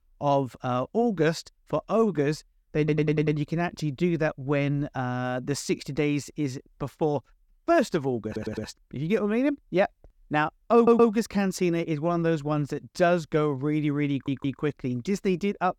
of uh, August for ogres, then you can actually do that when uh, the 60 days is before First of August. If you get what I mean, yep. Yeah. Now August Cantina is one of those ones that does go really, really quickly. Disney did